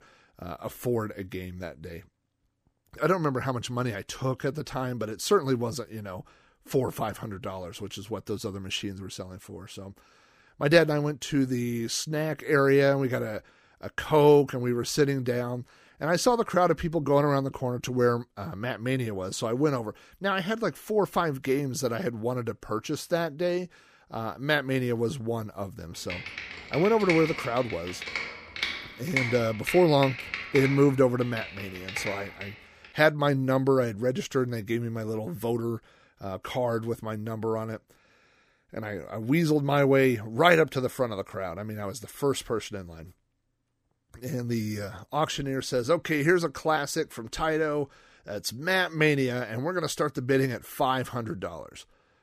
Uh, afford a game that day i don't remember how much money i took at the time but it certainly wasn't you know four or five hundred dollars which is what those other machines were selling for so my dad and i went to the snack area and we got a, a coke and we were sitting down and i saw the crowd of people going around the corner to where uh, matt mania was so i went over now i had like four or five games that i had wanted to purchase that day uh, matt mania was one of them so i went over to where the crowd was and uh, before long, they had moved over to Map Mania. And so I, I had my number. I had registered, and they gave me my little voter uh, card with my number on it. And I, I weaseled my way right up to the front of the crowd. I mean, I was the first person in line. And the uh, auctioneer says, okay, here's a classic from Taito. It's Map Mania, and we're going to start the bidding at